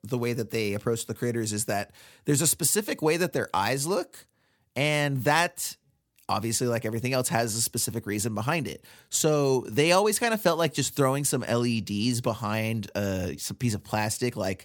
the way that they approach the creators is that there's a specific way that their eyes look, and that obviously, like everything else, has a specific reason behind it. So they always kind of felt like just throwing some LEDs behind a piece of plastic, like